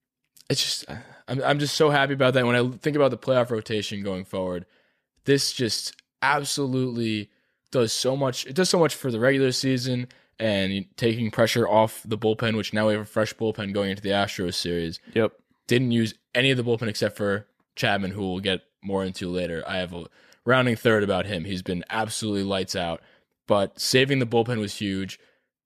It's just I'm I'm just so happy about that. When I think about the playoff rotation going forward, this just absolutely does so much. It does so much for the regular season. And taking pressure off the bullpen, which now we have a fresh bullpen going into the Astros series. Yep. Didn't use any of the bullpen except for Chapman, who we'll get more into later. I have a rounding third about him. He's been absolutely lights out, but saving the bullpen was huge,